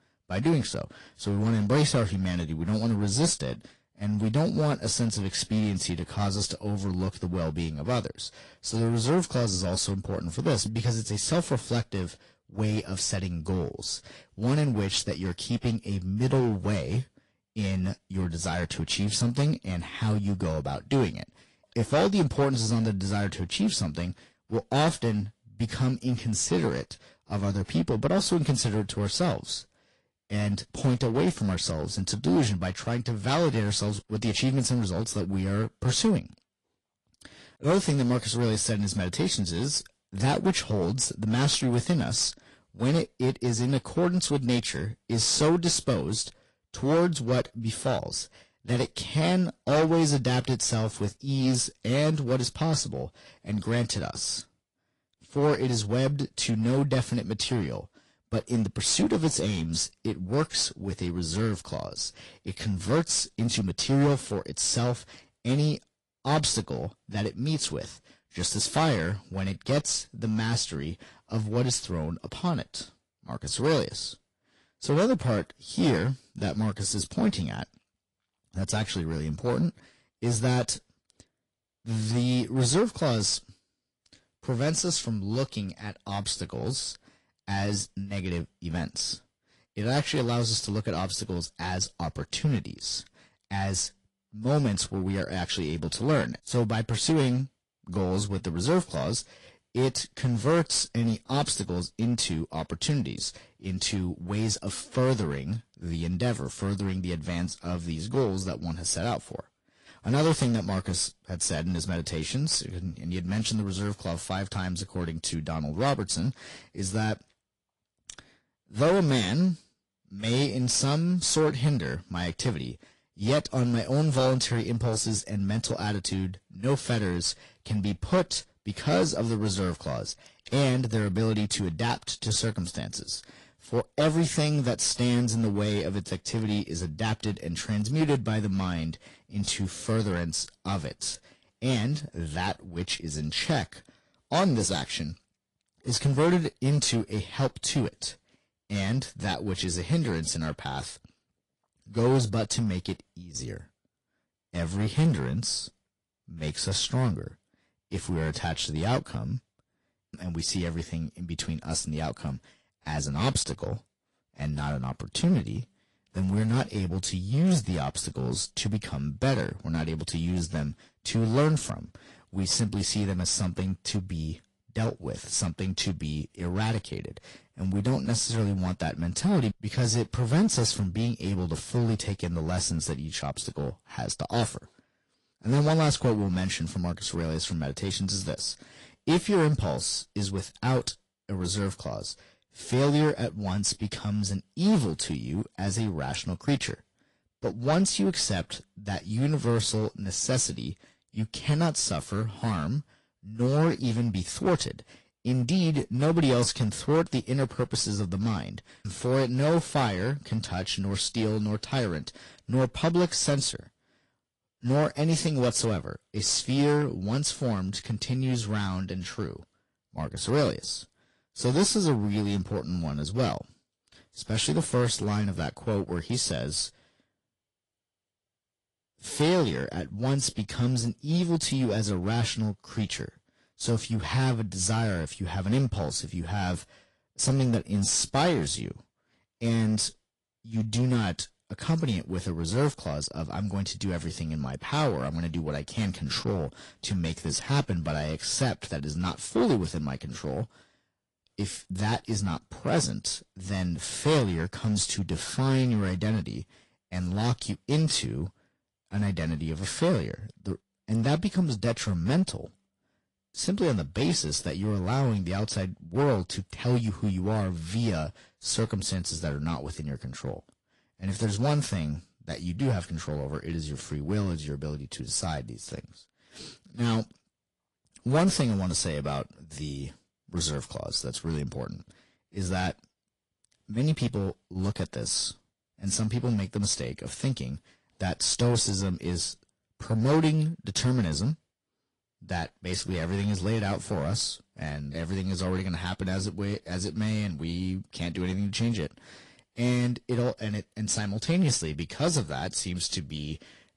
by doing so so we want to embrace our humanity we don't want to resist it and we don't want a sense of expediency to cause us to overlook the well-being of others so the reserve clause is also important for this because it's a self-reflective way of setting goals one in which that you're keeping a middle way in your desire to achieve something and how you go about doing it if all the importance is on the desire to achieve something, we'll often become inconsiderate of other people, but also inconsiderate to ourselves and point away from ourselves into delusion by trying to validate ourselves with the achievements and results that we are pursuing. Another thing that Marcus Aurelius said in his meditations is that which holds the mastery within us, when it, it is in accordance with nature, is so disposed towards what befalls. That it can always adapt itself with ease and what is possible, and granted us. For it is webbed to no definite material, but in the pursuit of its aims, it works with a reserve clause. It converts into material for itself any obstacle that it meets with, just as fire, when it gets the mastery of what is thrown upon it. Marcus Aurelius. So, another part here that Marcus is pointing at. That's actually really important is that the reserve clause prevents us from looking at obstacles as negative events. It actually allows us to look at obstacles as opportunities, as moments where we are actually able to learn. So by pursuing goals with the reserve clause, it converts any obstacles into opportunities, into ways of furthering the endeavor, furthering the advance of these goals that one has set out for. Another thing that Marcus had said in his meditations, and he had mentioned the reserve club five times, according to Donald Robertson, is that though a man may in some sort hinder my activity, yet on my own voluntary impulses and mental attitude, no fetters can be put. Because of the reserve clause and their ability to adapt to circumstances. For everything that stands in the way of its activity is adapted and transmuted by the mind into furtherance of it. And that which is in check on this action is converted into a help to it. And that which is a hindrance in our path goes but to make it easier. Every hindrance makes us stronger. If we are attached to the outcome and we see everything in between us and the outcome as an obstacle and not an opportunity, then we're not able to use the obstacles to become better. We're not able to use them to learn from. We simply see them as something to be dealt with, something to be eradicated. And we don't necessarily want that mentality because it prevents us from being able to fully take in the lessons that each obstacle has to offer. And then, one last quote we'll mention from Marcus Aurelius from Meditations is this If your impulse is without a reserve clause, failure at once becomes an evil to you as a rational creature. But once you accept that universal necessity, you cannot suffer harm nor even be thwarted. Indeed, nobody else can thwart the inner purposes of the mind. For it, no fire can touch, nor steel, nor tyrant, nor public censor. Nor anything whatsoever. A sphere once formed continues round and true. Marcus Aurelius. So, this is a really important one as well, especially the first line of that quote where he says, Failure at once becomes an evil to you as a rational creature. So, if you have a desire, if you have an impulse, if you have something that inspires you and you do not accompany it with a reserve clause of i'm going to do everything in my power i'm going to do what i can control to make this happen but i accept that it is not fully within my control if that is not present then failure comes to define your identity and lock you into an identity of a failure and that becomes detrimental simply on the basis that you're allowing the outside world to tell you who you are via circumstances that are not within your control and if there's one thing that you do have control over, it is your free will. It's your ability to decide these things. Now, one thing I want to say about the reserve clause—that's really important—is that many people look at this, and some people make the mistake of thinking that Stoicism is promoting determinism, that basically everything is laid out for us, and everything is already going to happen as it as it may, and we can't do anything to change it. And, it'll, and it all and simultaneously because of that seems to be